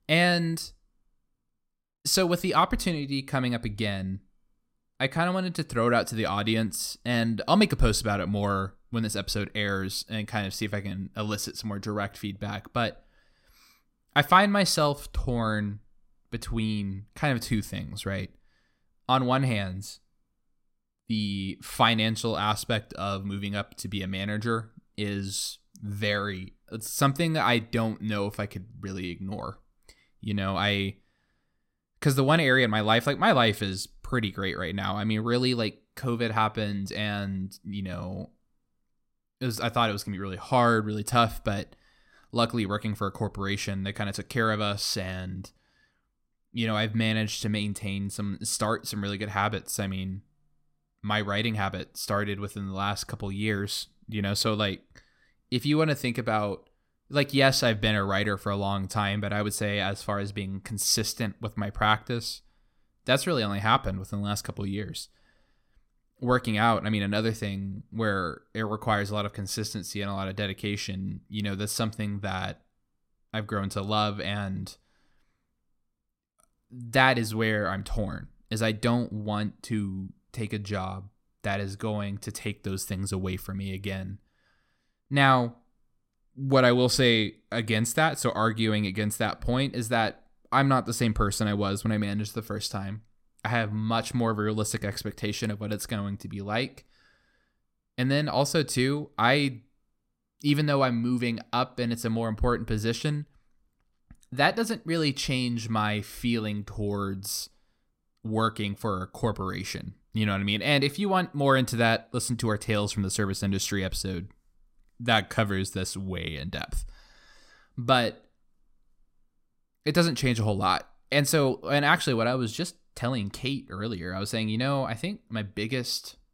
And so with the opportunity coming up again, I kind of wanted to throw it out to the audience and I'll make a post about it more when this episode airs and kind of see if I can elicit some more direct feedback, but I find myself torn between kind of two things, right? On one hand, the financial aspect of moving up to be a manager is very, it's something that I don't know if I could really ignore. You know, I, because the one area in my life, like my life is pretty great right now. I mean, really, like COVID happened and, you know, it was, I thought it was going to be really hard, really tough, but luckily working for a corporation that kind of took care of us and, you know i've managed to maintain some start some really good habits i mean my writing habit started within the last couple of years you know so like if you want to think about like yes i've been a writer for a long time but i would say as far as being consistent with my practice that's really only happened within the last couple of years working out i mean another thing where it requires a lot of consistency and a lot of dedication you know that's something that i've grown to love and that is where i'm torn is i don't want to take a job that is going to take those things away from me again now what i will say against that so arguing against that point is that i'm not the same person i was when i managed the first time i have much more of a realistic expectation of what it's going to be like and then also too i even though i'm moving up and it's a more important position that doesn't really change my feeling towards working for a corporation. You know what I mean? And if you want more into that, listen to our Tales from the Service Industry episode. That covers this way in depth. But it doesn't change a whole lot. And so, and actually, what I was just telling Kate earlier, I was saying, you know, I think my biggest